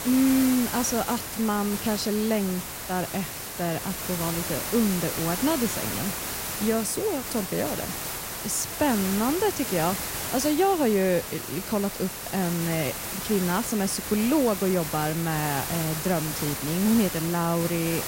Mm, alltså, att man kanske längtar efter att få vara lite underordnad i sängen. Ja, så tolkar jag det. Spännande, tycker jag. Alltså, jag har ju kollat upp en en kvinna som är psykolog och jobbar med eh, Drömtydning. Hon heter Lauri,